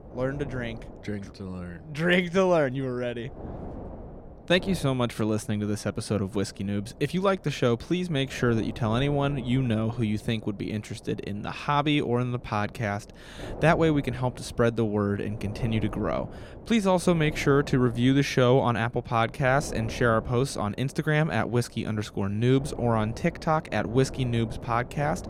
learn to drink. Drink Dr- to learn. Drink to learn. You were ready. Thank you so much for listening to this episode of Whiskey Noobs. If you like the show, please make sure that you tell anyone you know who you think would be interested in the hobby or in the podcast. That way, we can help to spread the word and continue to grow. Please also make sure to review the show on Apple Podcasts and share our posts on Instagram at whiskey underscore noobs or on TikTok at whiskey noobs podcast.